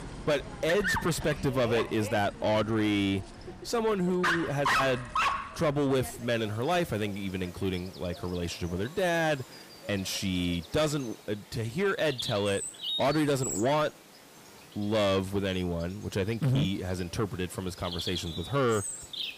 but Ed's perspective of it is that Audrey someone who has had Trouble with men in her life, I think, even including like her relationship with her dad. And she doesn't, to hear Ed tell it, Audrey doesn't want love with anyone, which I think mm-hmm. he has interpreted from his conversations with her.